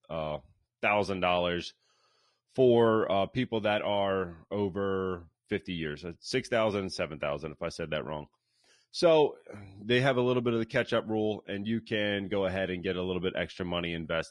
thousand dollars for uh people that are over 50 years so 6000 7000 if i said that wrong so they have a little bit of the catch up rule, and you can go ahead and get a little bit extra money